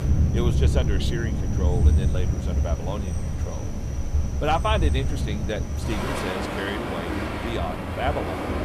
it was just under Assyrian control and then later it was under Babylonian control. But I find it interesting that Stephen says carried away beyond babylon